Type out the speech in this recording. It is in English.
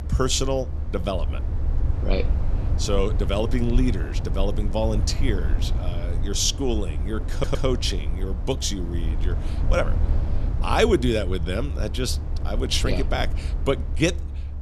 personal development, right? So developing leaders, developing volunteers, uh, your schooling, your coaching, your books you read, your whatever. I would do that with them. That just I would shrink yeah. it back, but get